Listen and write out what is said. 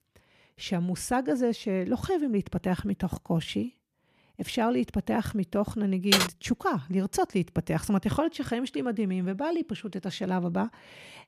שהמושג הזה שלא חייבים להתפתח מתוך קושי, אפשר להתפתח מתוך, נגיד, תשוקה, לרצות להתפתח. זאת אומרת, יכול להיות שחיים שלי מדהימים, ובא לי פשוט את השלב הבא,